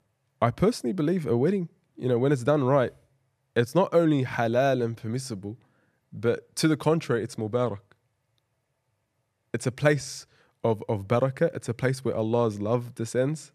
I personally believe a wedding, you know, when it's done right, it's not only halal and permissible, but to the contrary, it's mubarak. It's a place of, of barakah, it's a place where Allah's love descends,